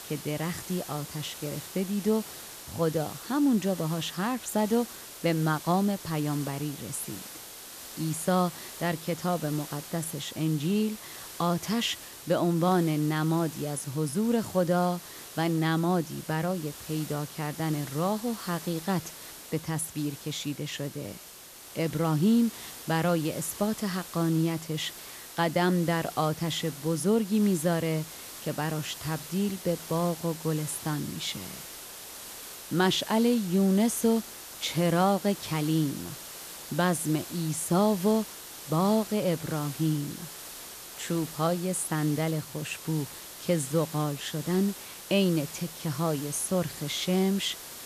که درختی آتش گرفته دید و خدا همونجا باهاش حرف زد و به مقام پیامبری رسید عیسی در کتاب مقدسش انجیل آتش به عنوان نمادی از حضور خدا و نمادی برای پیدا کردن راه و حقیقت به تصویر کشیده شده ابراهیم برای اثبات حقانیتش قدم در آتش بزرگی میذاره که براش تبدیل به باغ و گلستان میشه مشعل یونس و چراغ کلیم بزم ایسا و باغ ابراهیم چوب های سندل خوشبو که زغال شدن عین تکه های سرخ شمش